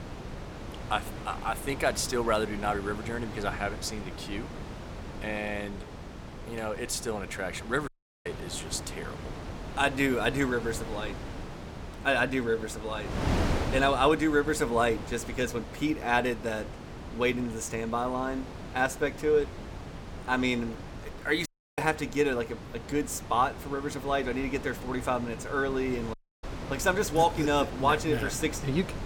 I I think I'd still rather do Navi River Journey because I haven't seen the queue and. You know, it's still an attraction. Rivers Light is just terrible. I do I do Rivers of Light. I, I do Rivers of Light. And I, I would do Rivers of Light just because when Pete added that wait into the standby line aspect to it. I mean are you I have to get a like a, a good spot for Rivers of Light? Do I need to get there forty five minutes early and like like so I'm just walking up watching yeah. it for sixteen yeah, can-